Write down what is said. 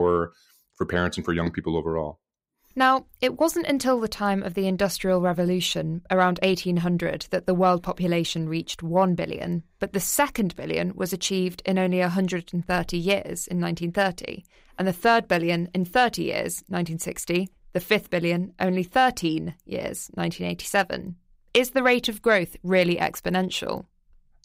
for parents and for young people overall. now, it wasn't until the time of the industrial revolution, around 1800, that the world population reached one billion. but the second billion was achieved in only 130 years in 1930. and the third billion in 30 years, 1960. the fifth billion, only 13 years, 1987. is the rate of growth really exponential?